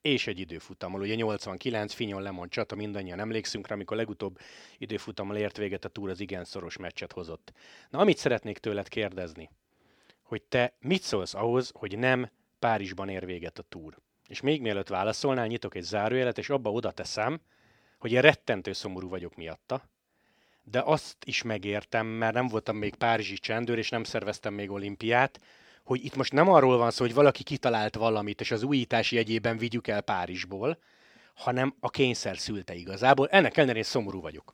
és egy időfutamol. Ugye 89, Finyon lemond csata, mindannyian emlékszünk rá, amikor a legutóbb időfutamol ért véget a túr, az igen szoros meccset hozott. Na, amit szeretnék tőled kérdezni, hogy te mit szólsz ahhoz, hogy nem Párizsban ér véget a túr? És még mielőtt válaszolnál, nyitok egy zárójelet, és abba oda teszem, hogy én rettentő szomorú vagyok miatta, de azt is megértem, mert nem voltam még párizsi csendőr, és nem szerveztem még olimpiát, hogy itt most nem arról van szó, hogy valaki kitalált valamit, és az újítási jegyében vigyük el Párizsból, hanem a kényszer szülte igazából. Ennek ellenére szomorú vagyok.